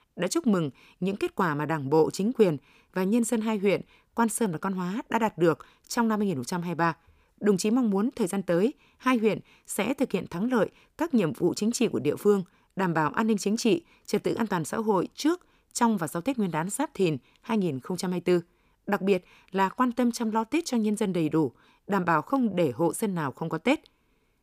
đã chúc mừng những kết quả mà Đảng Bộ, Chính quyền và nhân dân hai huyện Quan Sơn và Con Hóa đã đạt được trong năm 2023. Đồng chí mong muốn thời gian tới, hai huyện sẽ thực hiện thắng lợi các nhiệm vụ chính trị của địa phương, đảm bảo an ninh chính trị, trật tự an toàn xã hội trước, trong và sau Tết Nguyên đán Giáp Thìn 2024. Đặc biệt là quan tâm chăm lo Tết cho nhân dân đầy đủ, đảm bảo không để hộ dân nào không có Tết.